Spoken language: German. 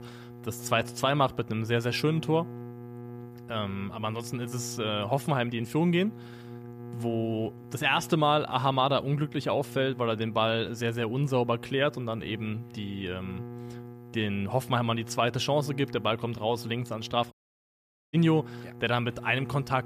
das 2 zu macht mit einem sehr, sehr schönen Tor. Ähm, aber ansonsten ist es äh, Hoffenheim, die in Führung gehen, wo das erste Mal Ahamada unglücklich auffällt, weil er den Ball sehr, sehr unsauber klärt und dann eben die ähm, den Hoffmeiermann die zweite Chance gibt. Der Ball kommt raus links an Strafraumkante an ja. der dann mit einem